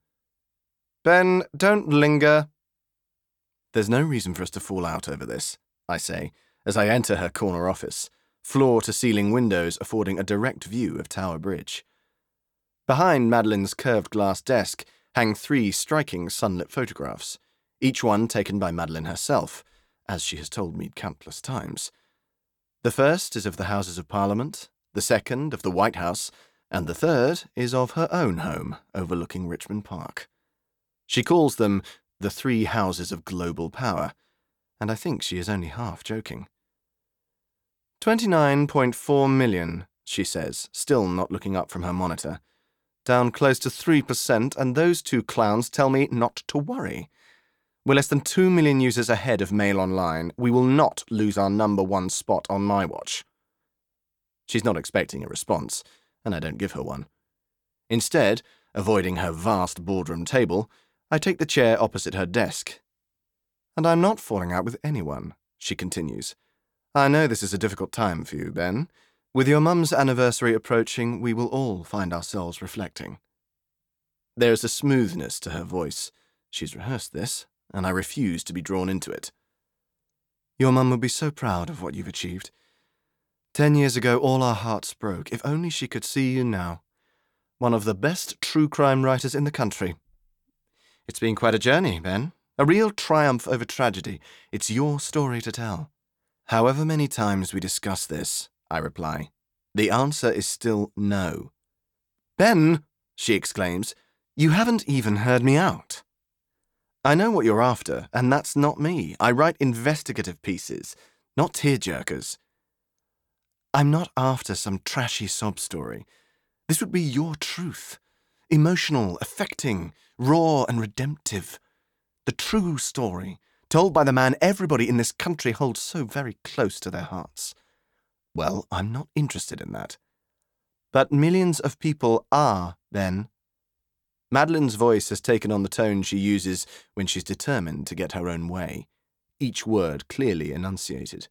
Ben, don't linger. There's no reason for us to fall out over this, I say, as I enter her corner office, floor to ceiling windows affording a direct view of Tower Bridge. Behind Madeline's curved glass desk hang three striking sunlit photographs, each one taken by Madeline herself. As she has told me countless times. The first is of the Houses of Parliament, the second of the White House, and the third is of her own home overlooking Richmond Park. She calls them the Three Houses of Global Power, and I think she is only half joking. 29.4 million, she says, still not looking up from her monitor. Down close to 3%, and those two clowns tell me not to worry. We're less than two million users ahead of Mail Online, we will not lose our number one spot on my watch. She's not expecting a response, and I don't give her one. Instead, avoiding her vast boardroom table, I take the chair opposite her desk. And I'm not falling out with anyone, she continues. I know this is a difficult time for you, Ben. With your mum's anniversary approaching, we will all find ourselves reflecting. There is a smoothness to her voice. She's rehearsed this. And I refuse to be drawn into it. Your mum would be so proud of what you've achieved. Ten years ago, all our hearts broke. If only she could see you now. One of the best true crime writers in the country. It's been quite a journey, Ben. A real triumph over tragedy. It's your story to tell. However many times we discuss this, I reply, the answer is still no. Ben, she exclaims, you haven't even heard me out i know what you're after and that's not me i write investigative pieces not tear jerkers i'm not after some trashy sob story this would be your truth emotional affecting raw and redemptive the true story told by the man everybody in this country holds so very close to their hearts well i'm not interested in that. but millions of people are then. Madeline's voice has taken on the tone she uses when she's determined to get her own way, each word clearly enunciated.